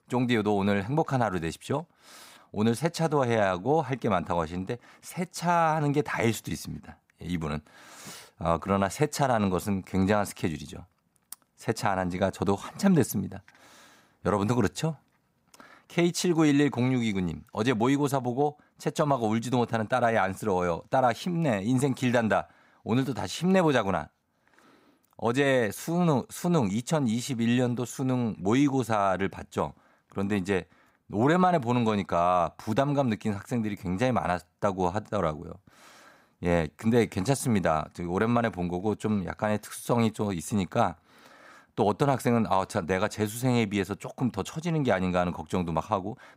오늘 행복한 하루 되십시오. 오늘 세차도 해야 하고 할게 많다고 하시는데 세차하는 게 다일 수도 있습니다. 예, 이분은 어, 그러나 세차라는 것은 굉장한 스케줄이죠. 세차 안한 지가 저도 한참 됐습니다. 여러분도 그렇죠? k 7 9 1 1 0 6 2 9님 어제 모의고사 보고 채점하고 울지도 못하는 딸아이 안쓰러워요. 따라 딸아 힘내. 인생 길단다. 오늘도 다시 힘내보자구나. 어제 수능, 수능, 2021년도 수능 모의고사를 봤죠. 그런데 이제 오랜만에 보는 거니까 부담감 느낀 학생들이 굉장히 많았다고 하더라고요. 예, 근데 괜찮습니다. 저 오랜만에 본 거고 좀 약간의 특수성이 좀 있으니까. 또 어떤 학생은 아, 내가 재수생에 비해서 조금 더 처지는 게 아닌가 하는 걱정도 막 하고